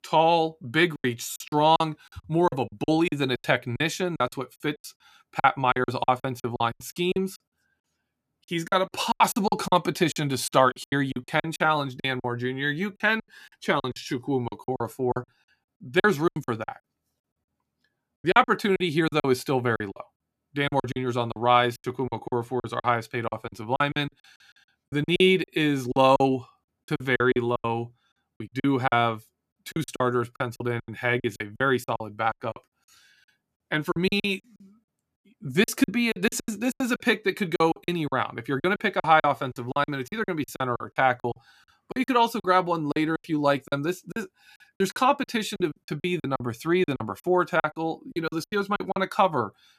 Tall, big reach, strong, more of a bully than a technician. That's what fits Pat Meyer's offensive line schemes. He's got a possible competition to start here. You can challenge Dan Moore Jr. You can challenge Chukwu For There's room for that. The opportunity here, though, is still very low. Dan Moore Jr. is on the rise. Chukwu Makorafor is our highest paid offensive lineman. The need is low to very low. We do have two starters penciled in and Hegg is a very solid backup and for me this could be a this is this is a pick that could go any round if you're going to pick a high offensive lineman it's either going to be center or tackle but you could also grab one later if you like them this this there's competition to, to be the number three the number four tackle you know the ceos might want to cover